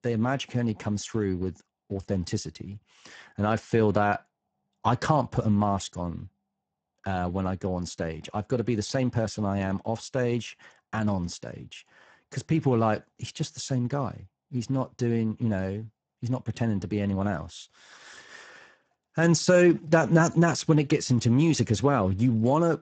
the magic only comes through with authenticity. And I feel that I can't put a mask on uh, when I go on stage. I've got to be the same person I am off stage and on stage because people are like, he's just the same guy. He's not doing, you know, he's not pretending to be anyone else. And so that, that that's when it gets into music as well. You wanna,